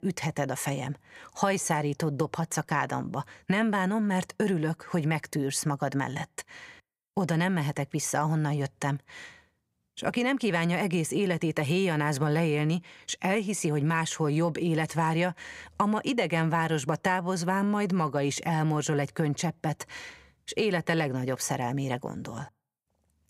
ütheted a fejem, hajszárított dobhatsz a kádamba. Nem bánom, mert örülök, hogy megtűrsz magad mellett. Oda nem mehetek vissza, ahonnan jöttem. És aki nem kívánja egész életét a héjanásban leélni, és elhiszi, hogy máshol jobb élet várja, a ma idegen városba távozván majd maga is elmorzsol egy könycseppet, és élete legnagyobb szerelmére gondol